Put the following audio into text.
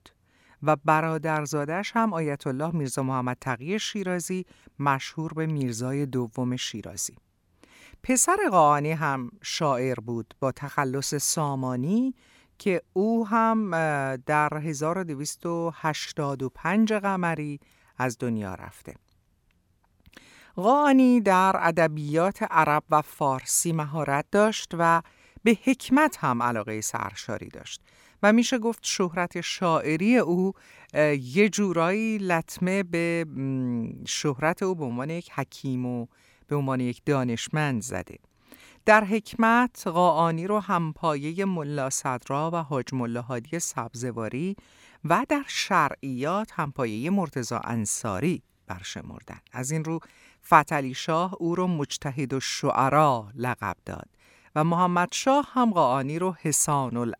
و برادرزادش هم آیت الله میرزا محمد تقیه شیرازی مشهور به میرزای دوم شیرازی. پسر قانی هم شاعر بود با تخلص سامانی که او هم در 1285 قمری از دنیا رفته قانی در ادبیات عرب و فارسی مهارت داشت و به حکمت هم علاقه سرشاری داشت و میشه گفت شهرت شاعری او یه جورایی لطمه به شهرت او به عنوان یک حکیم و به عنوان یک دانشمند زده در حکمت قاعانی رو همپایه ملا صدرا و حاج سبزواری و در شرعیات همپایه مرتزا انصاری برشمردند از این رو فتلی شاه او رو مجتهد و لقب داد و محمد شاه هم قاعانی رو حسان